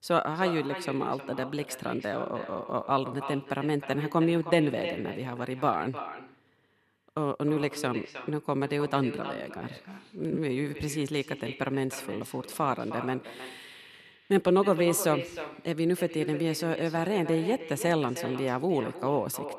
så har ju liksom allt det där blixtrande och, och, och, och alla temperamenten har kommit ut den vägen när vi har varit barn. Och, och nu liksom, nu kommer det ut andra vägar. Nu är vi precis lika temperamentsfulla fortfarande. Men, men på något vis så är vi nu för tiden vi är så överens. Det är jättesällan som vi är av olika